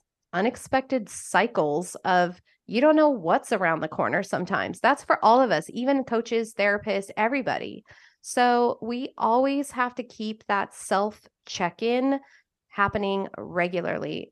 unexpected cycles of you don't know what's around the corner sometimes. That's for all of us, even coaches, therapists, everybody. So we always have to keep that self check in happening regularly.